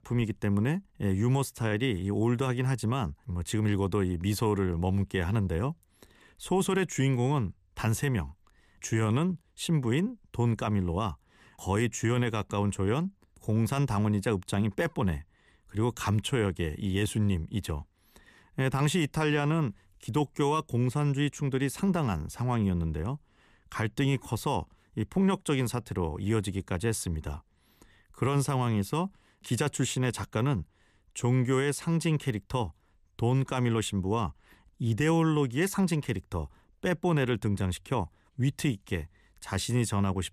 때문에 유머 스타일이 올드하긴 하지만 지금 읽어도 이 미소를 머뭇게 하는데요 소설의 주인공은 단세명 주연은 신부인 돈 까밀로와 거의 주연에 가까운 조연, 공산 당원이자 읍장인 빼보네 그리고 감초역의 이 예수님이죠 당시 이탈리아는 기독교와 공산주의 충돌이 상당한 상황이었는데요 갈등이 커서 폭력적인 사태로 이어지기까지 했습니다 그런 상황에서 기자 출신의 작가는 종교의 상징 캐릭터 돈 까밀로 신부와 이데올로기의 상징 캐릭터 빼보네를 등장시켜 위트있게 자신이 전하고